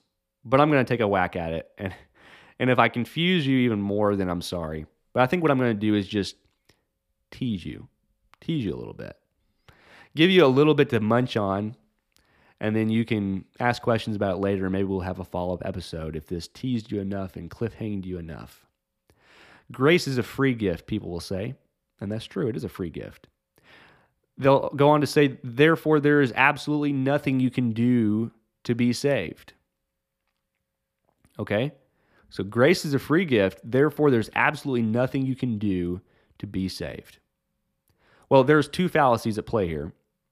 But I'm going to take a whack at it, and and if I confuse you even more, then I'm sorry. But I think what I'm going to do is just tease you, tease you a little bit, give you a little bit to munch on, and then you can ask questions about it later. Maybe we'll have a follow up episode if this teased you enough and cliffhanged you enough. Grace is a free gift. People will say. And that's true. It is a free gift. They'll go on to say, therefore, there is absolutely nothing you can do to be saved. Okay? So grace is a free gift. Therefore, there's absolutely nothing you can do to be saved. Well, there's two fallacies at play here.